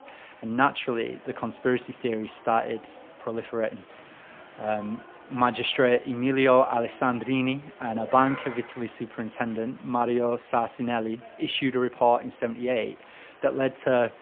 and naturally the conspiracy theory started proliferating. Um, Magistrate Emilio Alessandrini and a Bank of Italy superintendent, Mario Sarsinelli, issued a report in seventy eight that led to